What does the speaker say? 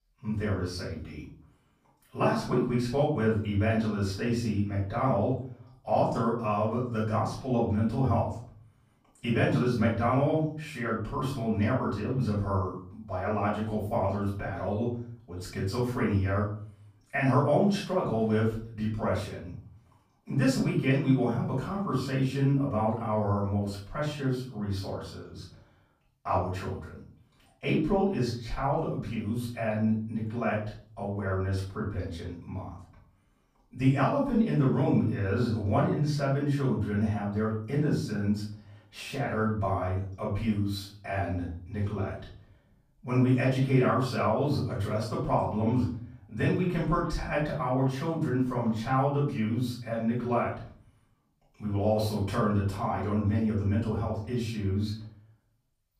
There Is Safety. Last week we spoke with Evangelist Stacy McDonald, author of The Gospel of Mental Health. Evangelist McDonnell shared personal narratives of her biological father's battle with schizophrenia and her own struggle with depression. This weekend, we will have a conversation about our most precious resources, our children. April is Child Abuse and Neglect Awareness Prevention Month. The elephant in the room is one in seven children have their innocence shattered by abuse and neglect. When we educate ourselves, address the problems, then we can protect our children from child abuse and neglect. We will also turn the tide on many of the mental health issues